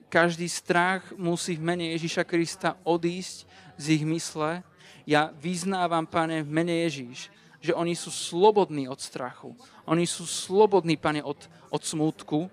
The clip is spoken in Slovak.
každý strach musí v mene Ježiša Krista odísť z ich mysle. Ja vyznávam, pane, v mene Ježiš, že oni sú slobodní od strachu, oni sú slobodní, pane, od, od smútku,